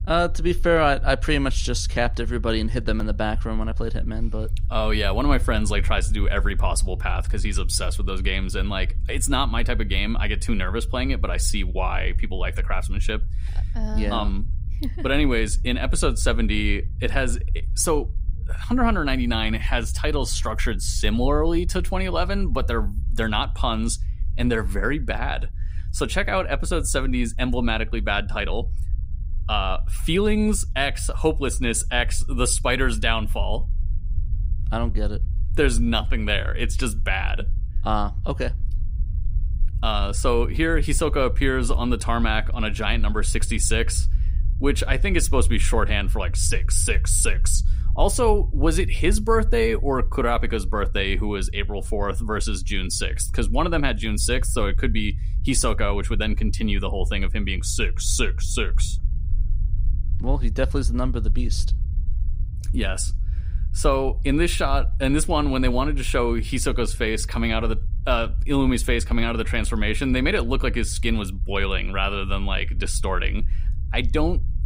Uh to be fair I, I pretty much just capped everybody and hid them in the back room when I played Hitman but Oh yeah one of my friends like tries to do every possible path cuz he's obsessed with those games and like it's not my type of game I get too nervous playing it but I see why people like the craftsmanship yeah. um, but anyways in episode 70 it has so Hundred ninety nine has titles structured similarly to 2011 but they're they're not puns and they're very bad so check out episode 70's emblematically bad title uh, feelings X, hopelessness X, the spider's downfall. I don't get it. There's nothing there. It's just bad. Uh, okay. Uh, so here Hisoka appears on the tarmac on a giant number 66, which I think is supposed to be shorthand for like 666. Six, six. Also, was it his birthday or Kurapika's birthday who was April 4th versus June 6th? Because one of them had June 6th, so it could be Hisoka, which would then continue the whole thing of him being 666. Six, six well he definitely is the number of the beast yes so in this shot in this one when they wanted to show Hisoko's face coming out of the uh ilumi's face coming out of the transformation they made it look like his skin was boiling rather than like distorting i don't